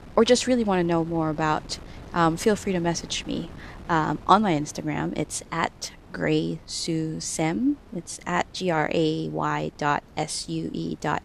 or just really want to know more about, um, feel free to message me. Um, on my Instagram, it's at GraySueSem. It's at G-R-A-Y dot S-U-E dot